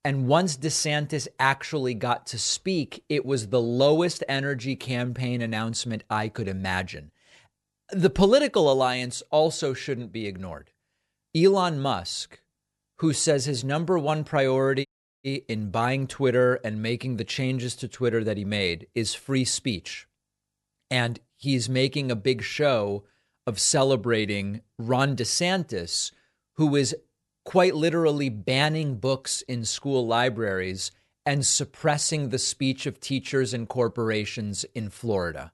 and once desantis actually got to speak it was the lowest energy campaign announcement i could imagine The political alliance also shouldn't be ignored. Elon Musk, who says his number one priority in buying Twitter and making the changes to Twitter that he made is free speech. And he's making a big show of celebrating Ron DeSantis, who is quite literally banning books in school libraries and suppressing the speech of teachers and corporations in Florida.